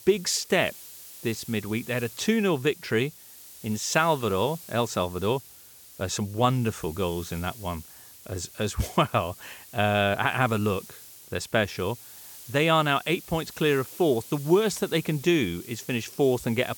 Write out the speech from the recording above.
big step this midweek. They had a 2-0 victory in Salvador, El Salvador. Uh, some wonderful goals in that one as as well. Uh, have a look. They're special. They are now eight points clear of fourth. The worst that they can do is finish fourth and get a